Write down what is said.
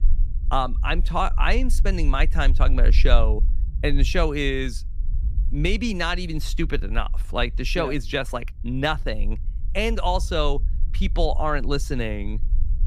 um, I'm ta- I am spending my time talking about a show and the show is maybe not even stupid enough. Like the show yeah. is just like nothing. And also people aren't listening